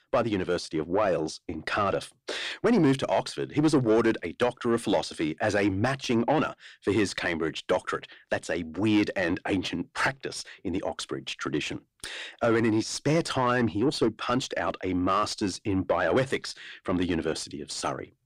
By the University of Wales in Cardiff. When he moved to Oxford, he was awarded a Doctor of Philosophy as a matching honour for his Cambridge doctorate. That's a weird and ancient practice in the Oxbridge tradition. Oh, and in his spare time, he also punched out a Master's in Bioethics from the University of Surrey.